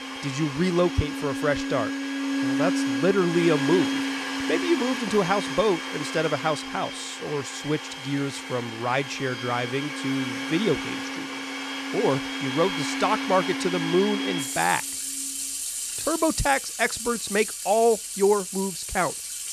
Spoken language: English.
Did you relocate for a fresh start? Well, that's literally a move. Maybe you moved into a house boat instead of a house house, or switched gears from rideshare driving to video game streaming, or you rode the stock market to the moon and back. TurboTax experts make all your moves count,